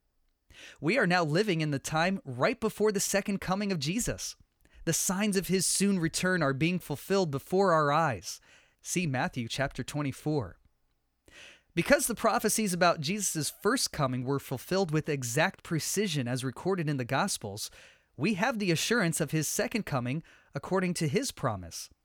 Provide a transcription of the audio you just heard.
We are now living in the time right before the second coming of Jesus. The signs of his soon return are being fulfilled before our eyes. See Matthew chapter 24. Because the prophecies about Jesus' first coming were fulfilled with exact precision as recorded in the Gospels, we have the assurance of his second coming according to his promise.